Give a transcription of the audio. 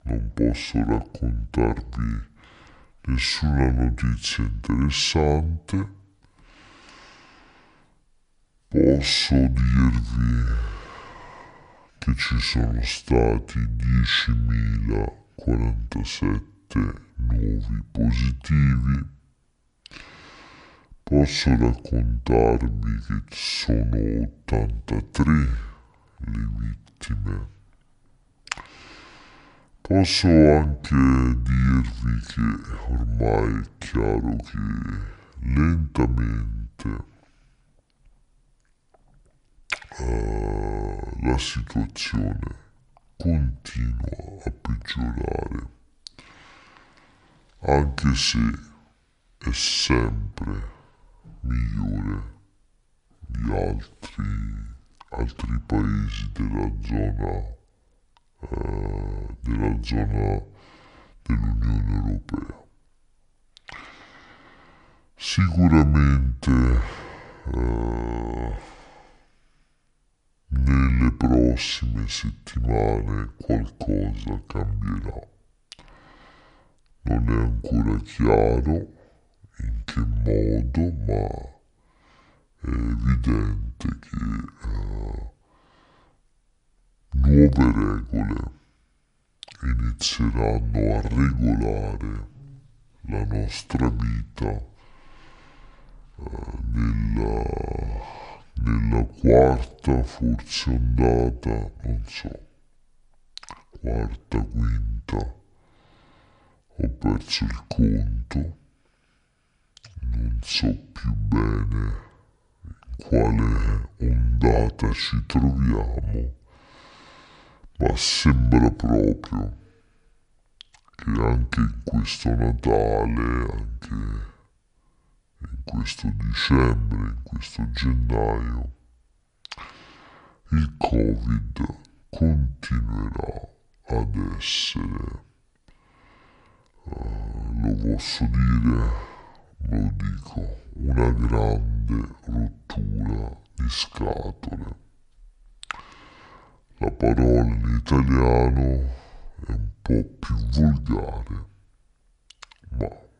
non posso raccontarvi nessuna notizia interessante. Posso dirvi che ci sono stati 10.047 nuovi positivi, posso raccontarvi che sono 83 le vittime, posso anche dirvi che ormai è chiaro che lentamente Uh, la situazione continua a peggiorare anche se è sempre migliore di altri, altri paesi della zona, uh, della zona dell'Unione Europea sicuramente uh, nelle prossime settimane qualcosa cambierà non è ancora chiaro in che modo ma è evidente che uh, nuove regole inizieranno a regolare la nostra vita eh, nella, nella quarta forse ondata non so quarta quinta ho perso il conto non so più bene in quale ondata ci troviamo ma sembra proprio che anche in questo natale anche in questo dicembre in questo gennaio il covid continuerà ad essere eh, lo posso dire Ve lo dico, una grande rottura di scatole. La parola in italiano è un po' più volgare, ma